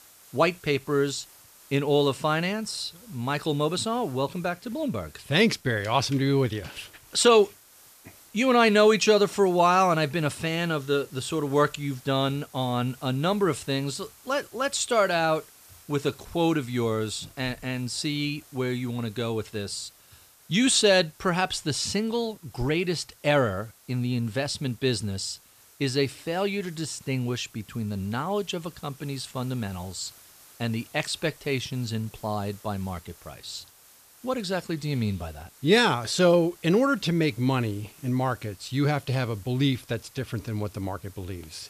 white papers in all of finance. Michael Mobisson, welcome back to Bloomberg. Thanks, Barry. Awesome to be with you. So, you and I know each other for a while, and I've been a fan of the, the sort of work you've done on a number of things. Let, let's start out with a quote of yours and, and see where you want to go with this. You said perhaps the single greatest error in the investment business. Is a failure to distinguish between the knowledge of a company's fundamentals and the expectations implied by market price. What exactly do you mean by that? Yeah, so in order to make money in markets, you have to have a belief that's different than what the market believes.